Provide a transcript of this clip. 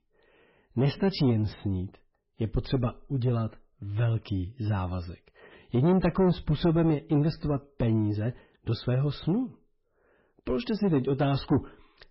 Nestačí jen snít, je potřeba udělat velký závazek. Jedním takovým způsobem je investovat peníze do svého snu. Položte si teď otázku: